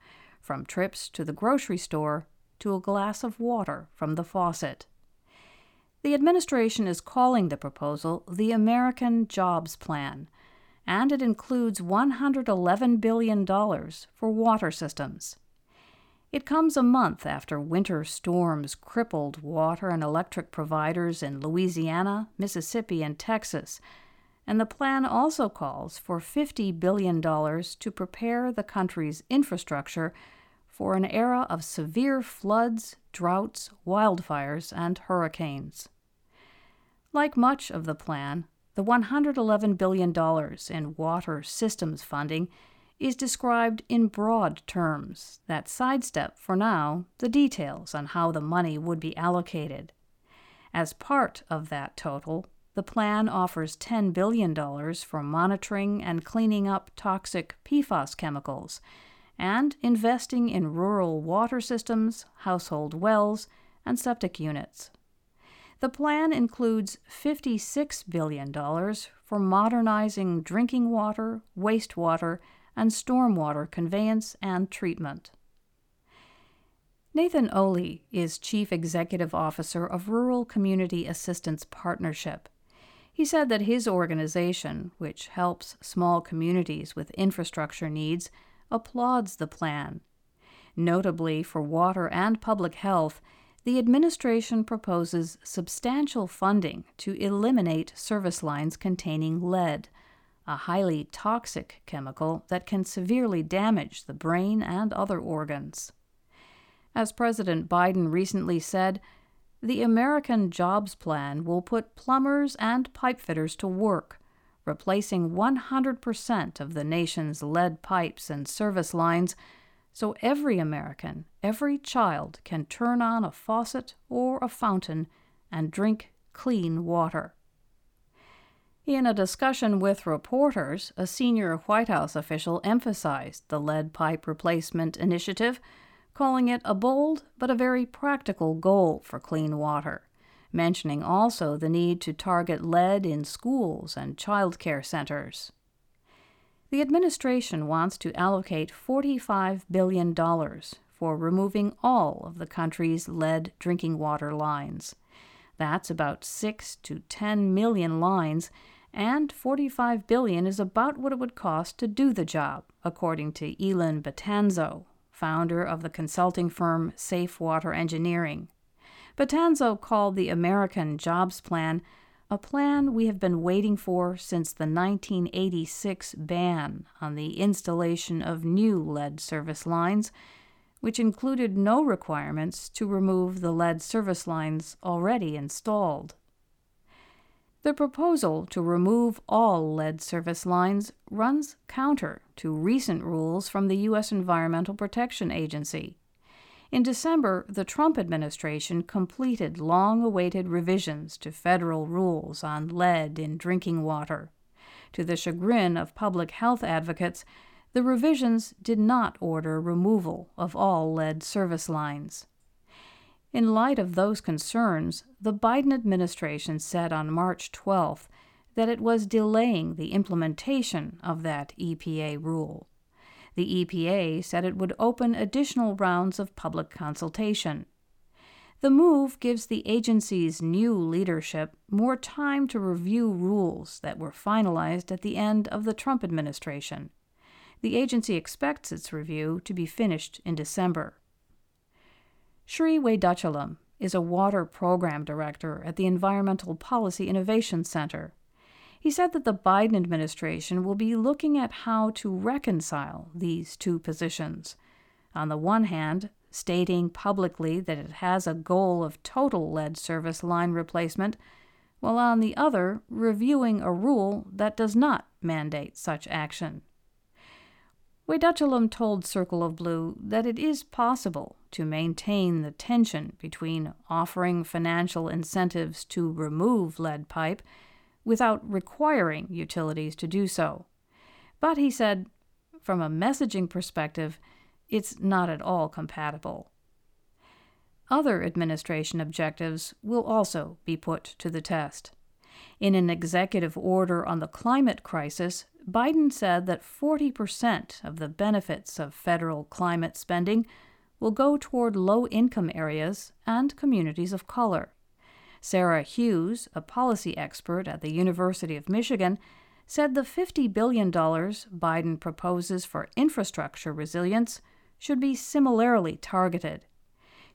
from trips to the grocery store to a glass of water from the faucet. The administration is calling the proposal the American Jobs Plan, and it includes $111 billion for water systems. It comes a month after winter storms crippled water and electric providers in Louisiana, Mississippi, and Texas, and the plan also calls for $50 billion to prepare the country's infrastructure. For an era of severe floods, droughts, wildfires, and hurricanes. Like much of the plan, the $111 billion in water systems funding is described in broad terms that sidestep for now the details on how the money would be allocated. As part of that total, the plan offers $10 billion for monitoring and cleaning up toxic PFAS chemicals. And investing in rural water systems, household wells, and septic units. The plan includes $56 billion for modernizing drinking water, wastewater, and stormwater conveyance and treatment. Nathan Oley is Chief Executive Officer of Rural Community Assistance Partnership. He said that his organization, which helps small communities with infrastructure needs, Applauds the plan. Notably, for water and public health, the administration proposes substantial funding to eliminate service lines containing lead, a highly toxic chemical that can severely damage the brain and other organs. As President Biden recently said, the American Jobs Plan will put plumbers and pipefitters to work. Replacing 100% of the nation's lead pipes and service lines so every American, every child can turn on a faucet or a fountain and drink clean water. In a discussion with reporters, a senior White House official emphasized the lead pipe replacement initiative, calling it a bold but a very practical goal for clean water. Mentioning also the need to target lead in schools and childcare centers. The administration wants to allocate $45 billion for removing all of the country's lead drinking water lines. That's about 6 to 10 million lines, and $45 billion is about what it would cost to do the job, according to Elon Batanzo, founder of the consulting firm Safe Water Engineering. Potanzo called the American Jobs Plan a plan we have been waiting for since the 1986 ban on the installation of new lead service lines, which included no requirements to remove the lead service lines already installed. The proposal to remove all lead service lines runs counter to recent rules from the U.S. Environmental Protection Agency. In December, the Trump administration completed long awaited revisions to federal rules on lead in drinking water. To the chagrin of public health advocates, the revisions did not order removal of all lead service lines. In light of those concerns, the Biden administration said on March 12th that it was delaying the implementation of that EPA rule. The EPA said it would open additional rounds of public consultation. The move gives the agency's new leadership more time to review rules that were finalized at the end of the Trump administration. The agency expects its review to be finished in December. Sri Duchalam is a Water Program Director at the Environmental Policy Innovation Center he said that the biden administration will be looking at how to reconcile these two positions on the one hand stating publicly that it has a goal of total lead service line replacement while on the other reviewing a rule that does not mandate such action we told circle of blue that it is possible to maintain the tension between offering financial incentives to remove lead pipe Without requiring utilities to do so. But he said, from a messaging perspective, it's not at all compatible. Other administration objectives will also be put to the test. In an executive order on the climate crisis, Biden said that 40% of the benefits of federal climate spending will go toward low income areas and communities of color. Sarah Hughes, a policy expert at the University of Michigan, said the $50 billion Biden proposes for infrastructure resilience should be similarly targeted.